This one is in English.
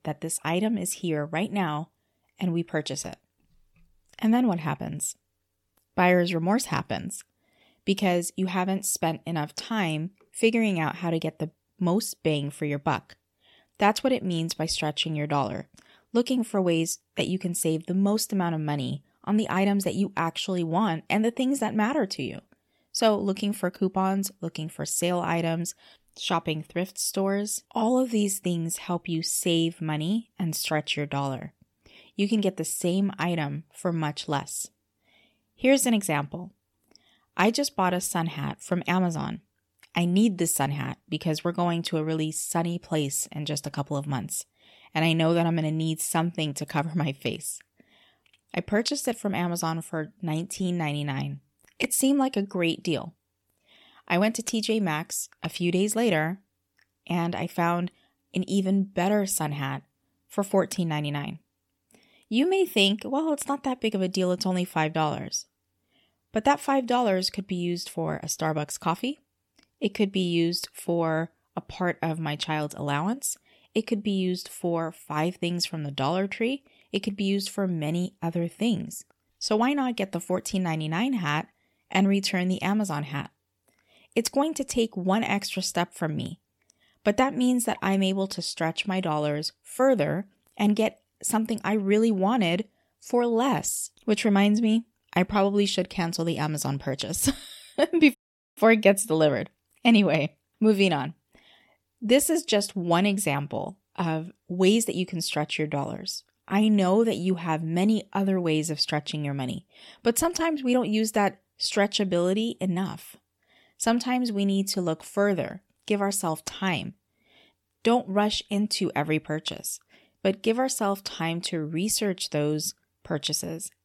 that this item is here right now and we purchase it. And then what happens? Buyer's remorse happens because you haven't spent enough time figuring out how to get the most bang for your buck. That's what it means by stretching your dollar, looking for ways that you can save the most amount of money on the items that you actually want and the things that matter to you. So, looking for coupons, looking for sale items, shopping thrift stores, all of these things help you save money and stretch your dollar. You can get the same item for much less. Here's an example I just bought a sun hat from Amazon. I need this sun hat because we're going to a really sunny place in just a couple of months, and I know that I'm gonna need something to cover my face. I purchased it from Amazon for $19.99. It seemed like a great deal. I went to TJ Maxx a few days later, and I found an even better sun hat for $14.99. You may think, well, it's not that big of a deal, it's only $5. But that $5 could be used for a Starbucks coffee it could be used for a part of my child's allowance it could be used for five things from the dollar tree it could be used for many other things so why not get the 14.99 hat and return the amazon hat it's going to take one extra step from me but that means that i'm able to stretch my dollars further and get something i really wanted for less which reminds me i probably should cancel the amazon purchase before it gets delivered Anyway, moving on. This is just one example of ways that you can stretch your dollars. I know that you have many other ways of stretching your money, but sometimes we don't use that stretchability enough. Sometimes we need to look further, give ourselves time. Don't rush into every purchase, but give ourselves time to research those purchases